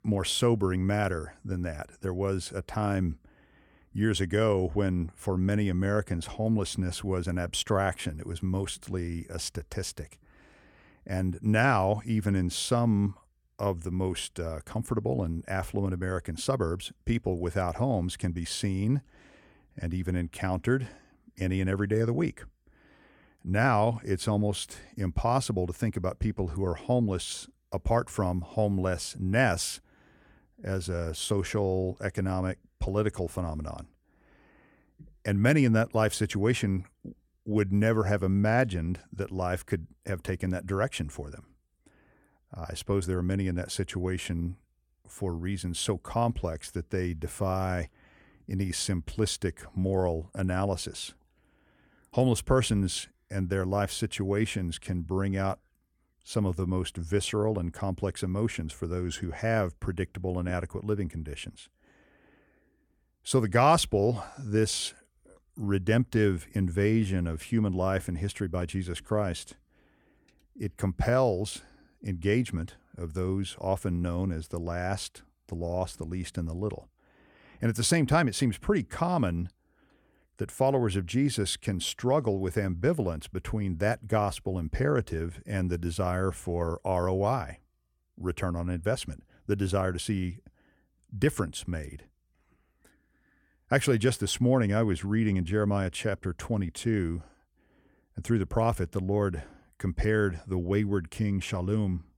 more sobering matter than that. There was a time years ago when, for many Americans, homelessness was an abstraction, it was mostly a statistic. And now, even in some of the most uh, comfortable and affluent American suburbs, people without homes can be seen and even encountered any and every day of the week. Now, it's almost impossible to think about people who are homeless apart from homelessness as a social, economic, political phenomenon. And many in that life situation. Would never have imagined that life could have taken that direction for them. I suppose there are many in that situation for reasons so complex that they defy any simplistic moral analysis. Homeless persons and their life situations can bring out some of the most visceral and complex emotions for those who have predictable and adequate living conditions. So the gospel, this. Redemptive invasion of human life and history by Jesus Christ, it compels engagement of those often known as the last, the lost, the least, and the little. And at the same time, it seems pretty common that followers of Jesus can struggle with ambivalence between that gospel imperative and the desire for ROI, return on investment, the desire to see difference made. Actually, just this morning, I was reading in Jeremiah chapter 22, and through the prophet, the Lord compared the wayward King Shalom